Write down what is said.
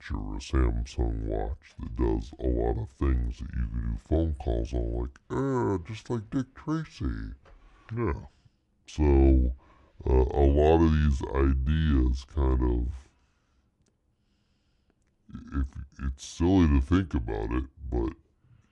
or a Samsung Watch that does a lot of things that you can do phone calls on, like eh, just like Dick Tracy. Yeah. So uh, a lot of these ideas, kind of, if it's silly to think about it, but